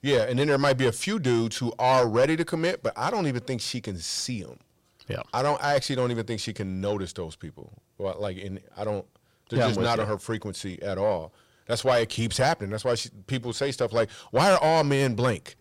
Yeah, and then there might be a few dudes who are ready to commit, but I don't even think she can see them. Yeah. I don't I actually don't even think she can notice those people. Like in, I don't they're yeah, just not on her frequency at all. That's why it keeps happening. That's why she, people say stuff like, "Why are all men blank?"